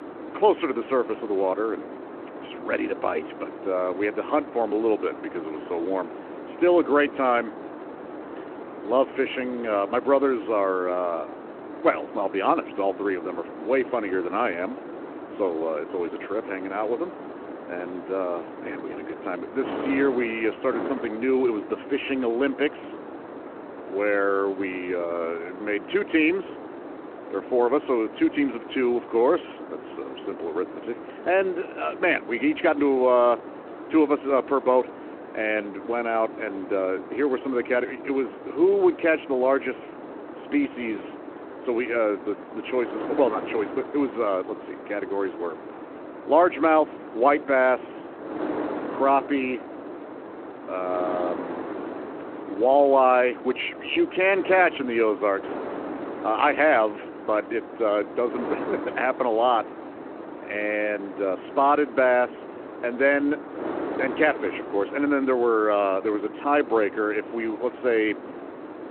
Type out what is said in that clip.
closer to the surface of the water and just ready to bite. But uh, we had to hunt for them a little bit because it was so warm. Still a great time. Love fishing. Uh, my brothers are uh, well, I'll be honest, all three of them are f- way funnier than I am, so uh, it's always a trip hanging out with them. And uh, man, we had a good time. This year we started something new. It was the fishing Olympics where we uh, made two teams. There are four of us, so two teams of two, of course. That's uh, simple arithmetic. And uh, man, we each got into uh, two of us uh, per boat and went out and uh, here were some of the categories it was who would catch the largest f- species so we uh, the the choices well not choice but it was uh, let's see categories were largemouth, white bass crappie um, walleye which you can catch in the ozarks uh, i have but it uh, doesn't happen a lot and uh, spotted bass and then and catfish, of course, and then there were uh, there was a tiebreaker. If we let's say